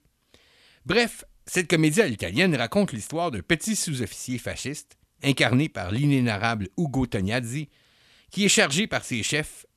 bref cette comédia italienne raconte l'histoire d'un petit sous-officier fasciste incarné par l'inénarrable ugo tognazzi qui est chargé par ses chefs